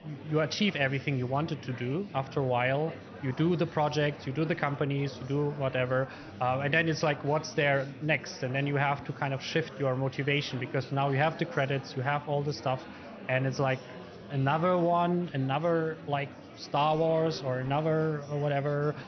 you, you achieve everything you wanted to do after a while you do the projects, you do the companies, you do whatever. Uh, and then it's like, what's there next? And then you have to kind of shift your motivation because now you have the credits, you have all the stuff. And it's like another one, another like Star Wars or another or whatever.